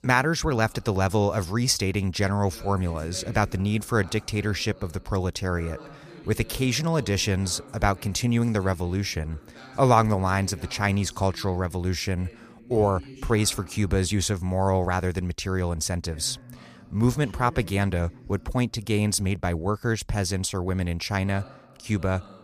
matters were left at the level of restating general formulas about the need for a dictatorship of the proletariat with occasional additions about continuing the revolution along the lines of the chinese cultural revolution or praise for cuba's use of moral rather than material incentives movement propaganda would point to gains made by workers peasants or women in china cuba